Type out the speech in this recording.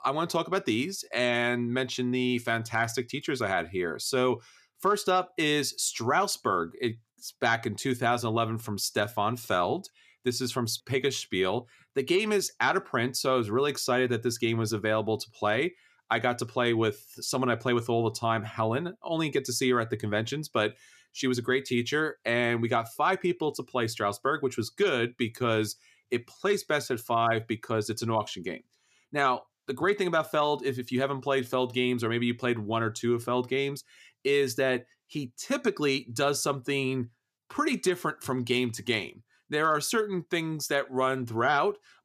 I want to talk about these and mention the fantastic teachers I had here. So, first up is Strausberg. It's back in 2011 from Stefan Feld. This is from Pegas Spiel. The game is out of print, so I was really excited that this game was available to play. I got to play with someone I play with all the time, Helen, only get to see her at the conventions, but she was a great teacher. And we got five people to play Strausberg, which was good because it plays best at five because it's an auction game. Now, the great thing about Feld, if, if you haven't played Feld games or maybe you played one or two of Feld games, is that he typically does something pretty different from game to game. There are certain things that run throughout,